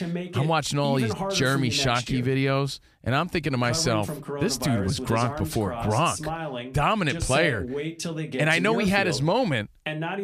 I'm watching all these Jeremy Shockey videos, and I'm thinking to myself, this dude was Gronk before Gronk, dominant player, and I know he had his moment,